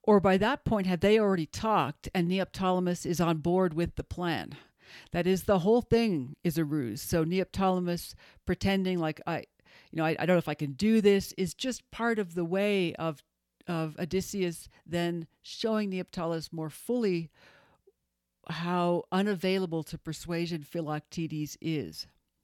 or by that point had they already talked and Neoptolemus is on board with the plan? That is, the whole thing is a ruse. So Neoptolemus pretending like I. You know, I, I don't know if I can do this. Is just part of the way of of Odysseus then showing the more fully how unavailable to persuasion Philoctetes is.